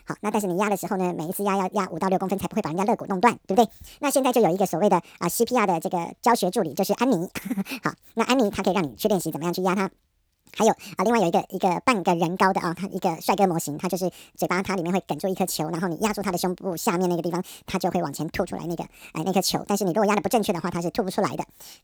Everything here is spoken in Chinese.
好，那但是你压的时候呢，每一次压要压五到六公分，才不会把人家肋骨弄断，对不对？那现在就有一个所谓的啊、呃、CPR 的这个教学助理，就是安妮。好，那安妮她可以让你去练习怎么样去压它。还有啊、呃，另外有一个一个半个人高的啊，他、哦、一个帅哥模型，他就是。嘴巴它里面会哽住一颗球，然后你压住它的胸部下面那个地方，它就会往前吐出来那个，哎、呃，那颗球。但是你如果压的不正确的话，它是吐不出来的